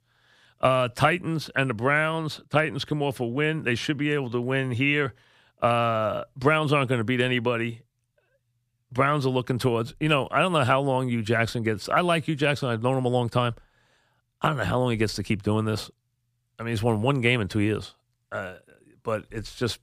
uh, Titans and the Browns. Titans come off a win. They should be able to win here. Uh, Browns aren't going to beat anybody. Browns are looking towards. You know, I don't know how long Hugh Jackson gets. I like Hugh Jackson. I've known him a long time. I don't know how long he gets to keep doing this. I mean, he's won one game in two years. Uh, but it's just